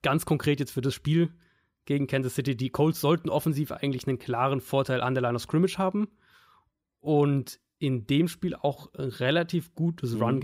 ganz konkret jetzt für das Spiel gegen Kansas City, die Colts sollten offensiv eigentlich einen klaren Vorteil an der Line of Scrimmage haben und in dem Spiel auch relativ gut das mhm.